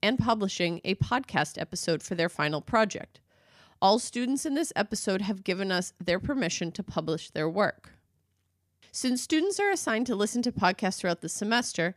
and publishing a podcast episode for their final project. All students in this episode have given us their permission to publish their work. Since students are assigned to listen to podcasts throughout the semester,